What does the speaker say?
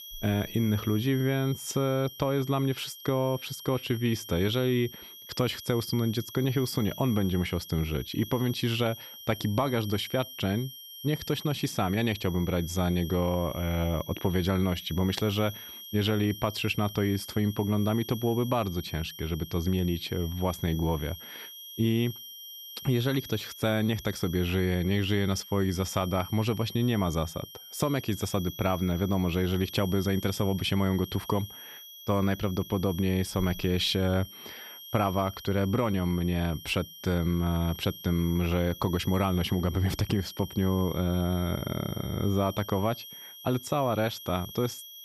Innych ludzi, więc to jest dla mnie wszystko, wszystko oczywiste. Jeżeli ktoś chce usunąć dziecko, niech je usunie, on będzie musiał z tym żyć. I powiem Ci, że taki bagaż doświadczeń niech ktoś nosi sam. Ja nie chciałbym brać za niego e, odpowiedzialności, bo myślę, że jeżeli patrzysz na to i z Twoimi poglądami, to byłoby bardzo ciężkie, żeby to zmienić w własnej głowie. I jeżeli ktoś chce, niech tak sobie żyje, niech żyje na swoich zasadach. Może właśnie nie ma zasad. Są jakieś zasady prawne, wiadomo, że jeżeli chciałby, zainteresowałby się moją gotówką, to najprawdopodobniej są jakieś prawa, które bronią mnie przed tym, przed tym że kogoś moralność mogłaby mnie w takim stopniu zaatakować, ale cała reszta to jest,